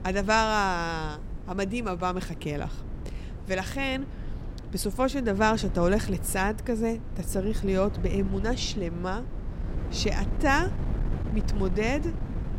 המדהים הבא מחכה לך. ולכן, בסופו של דבר, כשאתה הולך לצעד כזה, אתה צריך להיות באמונה שלמה שאתה מתמודד